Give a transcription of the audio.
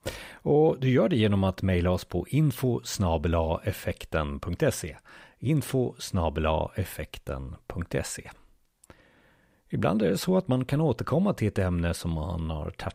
Och du gör det genom att mejla oss på infosnabelaeffekten.se info.snablaeffekten.se Ibland är det så att man kan återkomma till ett ämne som man har